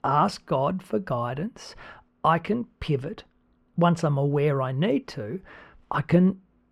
ask God for guidance, I can pivot once i'm aware i need to i can